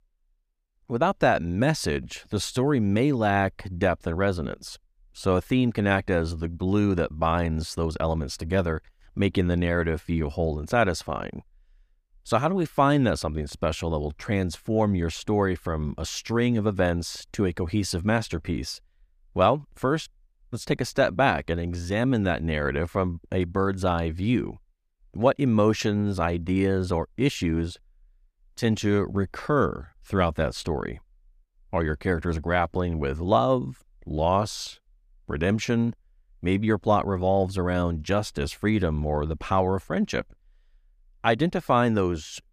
without that message, the story may lack depth and resonance. So, a theme can act as the glue that binds those elements together, making the narrative feel whole and satisfying. So how do we find that something special that will transform your story from a string of events to a cohesive masterpiece? Well, first let's take a step back and examine that narrative from a bird's eye view. What emotions, ideas, or issues tend to recur throughout that story? Are your characters grappling with love, loss, redemption? Maybe your plot revolves around justice, freedom, or the power of friendship. Identifying those